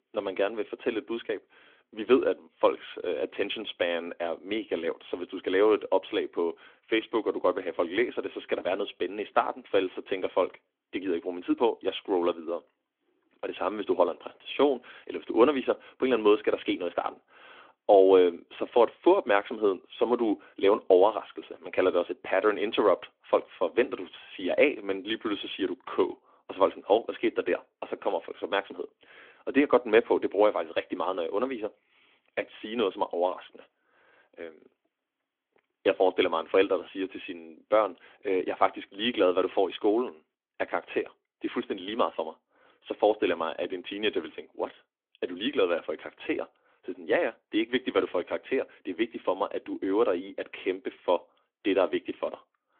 når man gerne vil fortælle et budskab. Vi ved, at folks uh, attentionspan er mega lavt, så hvis du skal lave et opslag på Facebook, og du godt vil have, at folk læser det, så skal der være noget spændende i starten, for ellers så tænker folk, det gider jeg ikke bruge min tid på, jeg scroller videre. Og det samme, hvis du holder en præsentation, eller hvis du underviser, på en eller anden måde skal der ske noget i starten. Og øh, så for at få opmærksomheden, så må du lave en overraskelse. Man kalder det også et pattern interrupt. Folk forventer, du siger A, men lige pludselig siger du K. Og så var folk sådan, Hov, hvad skete der der? Og så kommer folk opmærksomhed. Og det er jeg godt med på, det bruger jeg faktisk rigtig meget, når jeg underviser, at sige noget, som er overraskende. Jeg forestiller mig en forælder, der siger til sine børn, jeg er faktisk ligeglad, hvad du får i skolen, af karakter. Det er fuldstændig lige meget for mig. Så forestiller jeg mig, at en teenager der vil tænke, what? Er du ligeglad, hvad jeg får i karakter? Så er sådan, ja ja, det er ikke vigtigt, hvad du får i karakter. Det er vigtigt for mig, at du øver dig i at kæmpe for det, der er vigtigt for dig